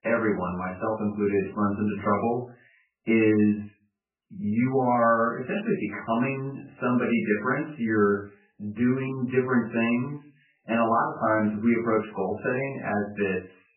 everyone, myself included, runs into trouble is you are essentially becoming somebody different, you're doing different things. And a lot of times we approach goal setting as this